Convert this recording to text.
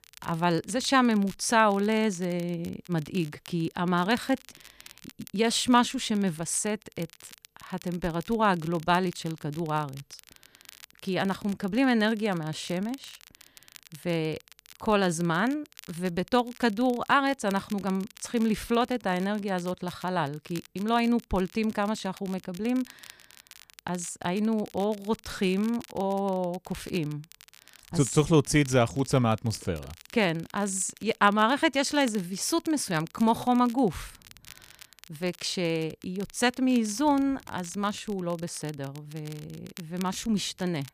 אבל זה שהממוצע עולה זה מדאיג, כי המערכת, יש משהו שמבסת את הטמפרטורה הגלובלית של כדור הארץ. כי אנחנו מקבלים אנרגיה מהשמש, וכל הזמן, ובתור כדור ארץ, אנחנו גם צריכים לפלוט את האנרגיה הזאת לחלל. כי אם לא היינו פולטים כמה שאנחנו מקבלים, אז היינו או רותחים או קופאים. אז צריך להוציא את זה החוצה מהאטמוספירה. כן, אז המערכת יש לה איזה ויסות מסוים, כמו חום הגוף. וכשהיא יוצאת מאיזון, אז משהו לא בסדר, ו, ומשהו משתנה.